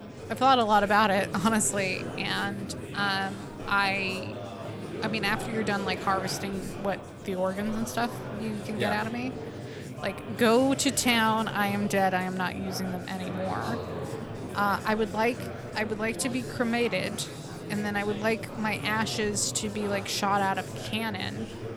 I've thought a lot about it honestly and um I I mean after you're done like harvesting what the organs and stuff you can get yeah. out of me like go to town I am dead I am not using them anymore uh I would like I would like to be cremated and then I would like my ashes to be like shot out of a cannon